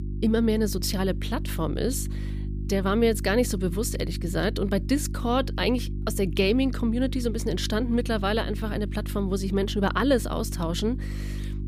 immer mehr eine soziale Plattform ist, der war mir jetzt gar nicht so bewusst, ehrlich gesagt. Und bei Discord, eigentlich aus der Gaming-Community, so ein bisschen entstanden, mittlerweile einfach eine Plattform, wo sich Menschen über alles austauschen.